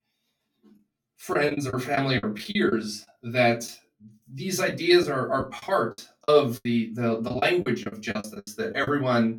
friends or family or peers that? these ideas are, are part of the, the the language of justice that everyone